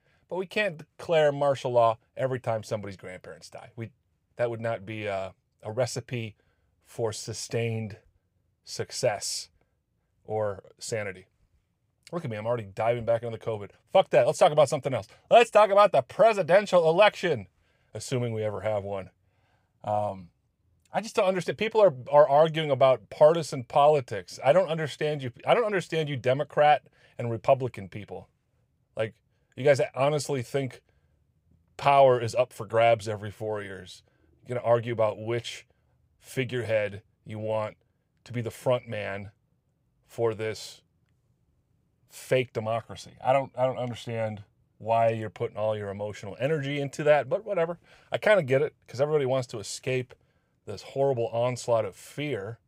but we can't declare martial law every time somebody's grandparents die. We, that would not be a, a recipe for sustained success or sanity. Look at me. I'm already diving back into the COVID. Fuck that. Let's talk about something else. Let's talk about the presidential election. Assuming we ever have one. Um, i just don't understand people are, are arguing about partisan politics i don't understand you i don't understand you democrat and republican people like you guys honestly think power is up for grabs every four years you're going to argue about which figurehead you want to be the front man for this fake democracy i don't i don't understand why you're putting all your emotional energy into that but whatever i kind of get it because everybody wants to escape this horrible onslaught of fear.